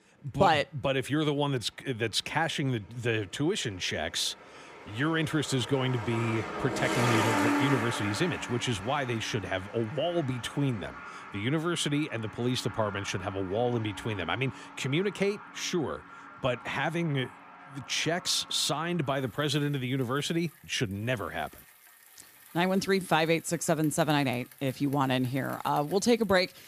but, but but if you're the one that's that's cashing the, the tuition checks, your interest is going to be protecting the uni- university's image, which is why they should have a wall between them. The university and the police department should have a wall in between them. I mean, communicate. Sure. But having the checks signed by the president of the university should never happen. Nine one three five eight six seven seven nine eight. If you want in here, uh, we'll take a break.